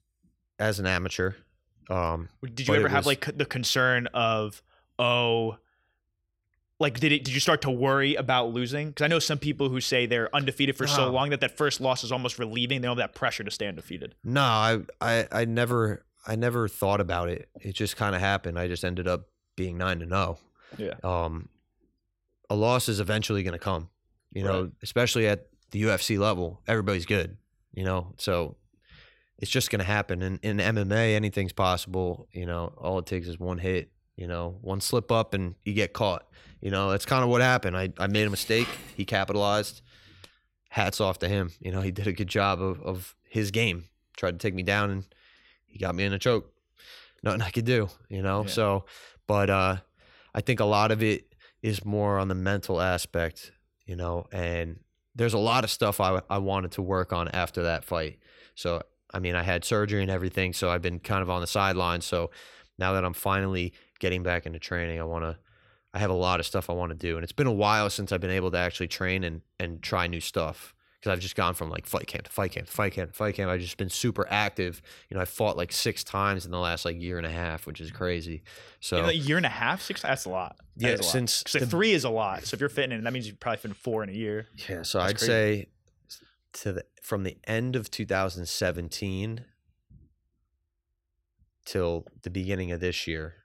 as an amateur um, did you ever was- have like the concern of oh like did it? Did you start to worry about losing? Because I know some people who say they're undefeated for uh, so long that that first loss is almost relieving. They don't have that pressure to stay undefeated. No, I, I, I never, I never thought about it. It just kind of happened. I just ended up being nine to zero. No. Yeah. Um, a loss is eventually going to come, you right. know. Especially at the UFC level, everybody's good, you know. So it's just going to happen. And in MMA, anything's possible. You know, all it takes is one hit you know, one slip up and you get caught. You know, that's kind of what happened. I, I made a mistake. He capitalized. Hats off to him. You know, he did a good job of of his game. Tried to take me down and he got me in a choke. Nothing I could do, you know. Yeah. So, but uh I think a lot of it is more on the mental aspect, you know, and there's a lot of stuff I I wanted to work on after that fight. So, I mean, I had surgery and everything, so I've been kind of on the sidelines, so now that I'm finally getting back into training, I wanna, I have a lot of stuff I want to do, and it's been a while since I've been able to actually train and and try new stuff because I've just gone from like fight camp to fight camp to fight camp to fight camp. I've just been super active, you know. I fought like six times in the last like year and a half, which is crazy. So a you know, like year and a half, six—that's a lot. That yeah, a since lot. The, like three is a lot. So if you're fitting, in, that means you've probably been four in a year. Yeah, so that's I'd crazy. say to the from the end of 2017. Till the beginning of this year,